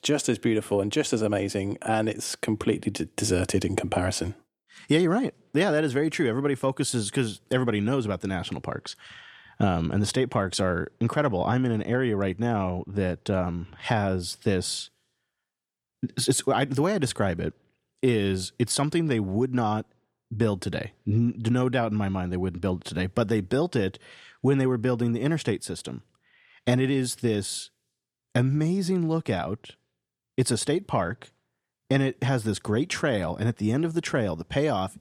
just as beautiful and just as amazing. And it's completely d- deserted in comparison. Yeah, you're right. Yeah, that is very true. Everybody focuses because everybody knows about the national parks um, and the state parks are incredible. I'm in an area right now that um, has this. It's, it's, I, the way I describe it is it's something they would not build today. N- no doubt in my mind they wouldn't build it today, but they built it when they were building the interstate system. And it is this amazing lookout, it's a state park and it has this great trail and at the end of the trail the payoff